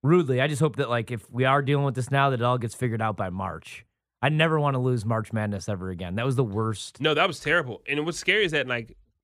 rudely—I just hope that, like, if we are dealing with this now, that it all gets figured out by March. I never want to lose March Madness ever again. That was the worst. No, that was terrible. And what's scary is that, like,